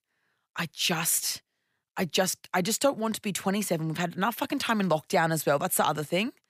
I just. I just, I just don't want to be twenty seven. We've had enough fucking time in lockdown as well. That's the other thing,